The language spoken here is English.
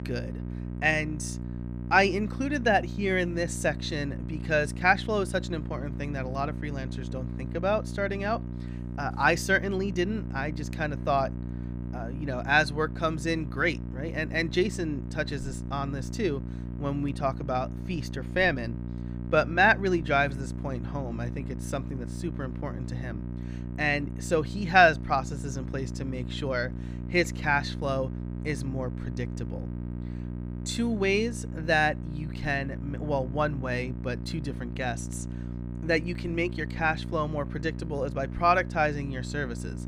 good. And I included that here in this section because cash flow is such an important thing that a lot of freelancers don't think about starting out. Uh, I certainly didn't. I just kind of thought. Uh, you know, as work comes in, great, right? And and Jason touches this on this too when we talk about feast or famine, but Matt really drives this point home. I think it's something that's super important to him, and so he has processes in place to make sure his cash flow is more predictable. Two ways that you can well one way, but two different guests that you can make your cash flow more predictable is by productizing your services